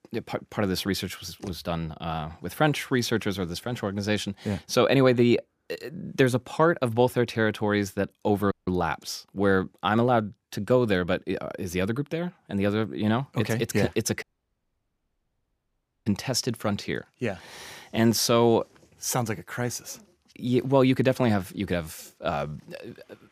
part, part of this research was, was done uh, with french researchers or this french organization yeah. so anyway the uh, there's a part of both their territories that overlaps where i'm allowed to go there but uh, is the other group there and the other you know it's, okay. it's, it's, yeah. con- it's a contested frontier yeah and so sounds like a crisis yeah. Well, you could definitely have you could have uh,